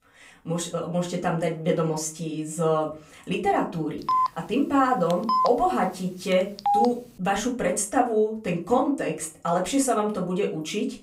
Môž, môžete tam dať vedomosti z literatúry a tým pádom obohatíte tú vašu predstavu, ten kontext a lepšie sa vám to bude učiť.